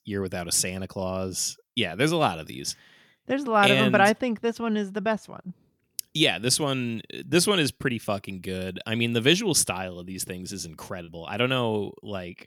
year without a santa claus yeah there's a lot of these there's a lot and... of them but i think this one is the best one yeah, this one this one is pretty fucking good. I mean, the visual style of these things is incredible. I don't know like